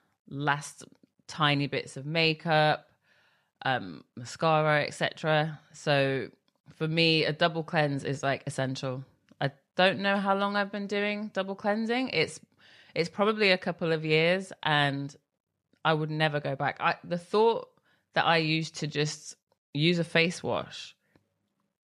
last tiny bits of makeup, um, mascara, etc. So for me, a double cleanse is like essential. I don't know how long I've been doing double cleansing. It's it's probably a couple of years, and I would never go back. I, the thought that I used to just use a face wash